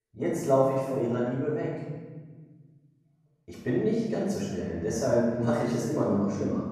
Jetzt laufe ich vor ihrer Liebe weg. Ich bin nicht ganz so schnell, deshalb mache ich es immer nur noch schlimmer.